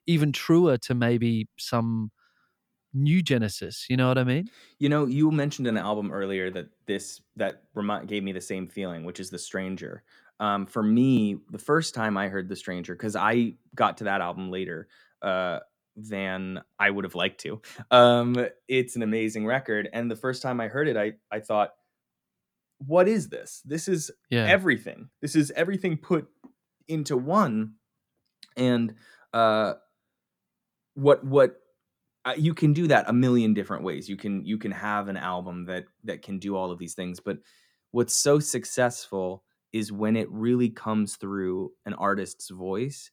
even truer to maybe some new Genesis. You know what I mean? You know, you mentioned an album earlier that this, that Vermont gave me the same feeling, which is the stranger. Um, for me, the first time I heard the stranger, cause I got to that album later, uh, than I would have liked to, um, it's an amazing record. And the first time I heard it, I, I thought, what is this? This is yeah. everything. This is everything put into one. And, uh, what, what, you can do that a million different ways you can you can have an album that that can do all of these things but what's so successful is when it really comes through an artist's voice